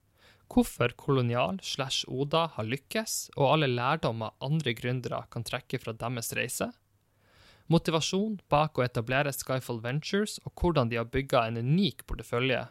Hvorfor Kolonial slash Oda har lykkes, og alle lærdommer andre gründere kan trekke fra deres reise? Motivasjon bak å etablere Skyfall Ventures, og hvordan de har bygga en unik portefølje